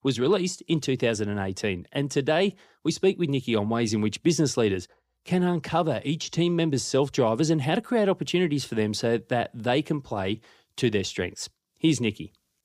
was released in 2018. And today we speak with Nikki on ways in which business leaders can uncover each team member's self drivers and how to create opportunities for them so that they can play to their strengths here's nikki